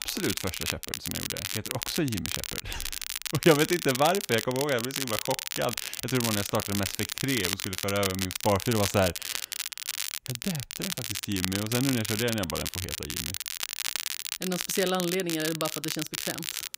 första Shepard som jag gjorde, heter också Jimmy Shepard. Och jag vet inte varför. Jag kommer ihåg, jag blev så himla chockad. Jag tror det var när jag startade Messfekt 3 och skulle föra över min sparfil och var så här... Jag döpte den faktiskt till Jimmy och sen nu när jag körde den, jag bara, den får heta Jimmy. Är det någon speciell anledning, eller är det bara för att det känns bekvämt?